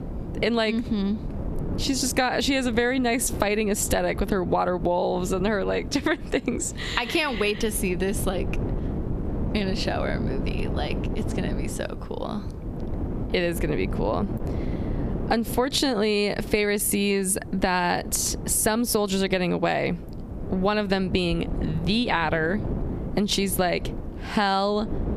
And like mm-hmm. she's just got she has a very nice fighting aesthetic with her water wolves and her like different things. I can't wait to see this like in a shower movie. Like it's going to be so cool. It is going to be cool. Unfortunately, Pharisees sees that some soldiers are getting away, one of them being the adder, and she's like, "Hell,